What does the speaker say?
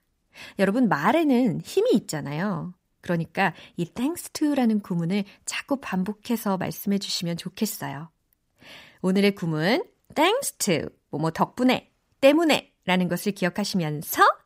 여러분, 말에는 힘이 있잖아요. 그러니까, 이 thanks to 라는 구문을 자꾸 반복해서 말씀해 주시면 좋겠어요. 오늘의 구문, Thanks to 뭐뭐 덕분에 때문에라는 것을 기억하시면서